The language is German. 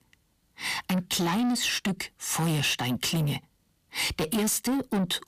ein kleines Stück Feuersteinklinge. Der erste und